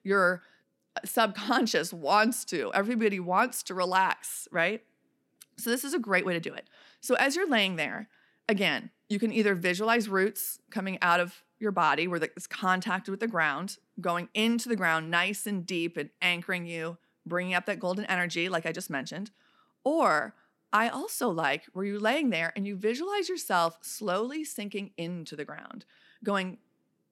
your subconscious wants to, everybody wants to relax, right? So, this is a great way to do it. So, as you're laying there, again, you can either visualize roots coming out of your body where the, it's contacted with the ground, going into the ground nice and deep and anchoring you, bringing up that golden energy, like I just mentioned. Or, I also like where you're laying there and you visualize yourself slowly sinking into the ground, going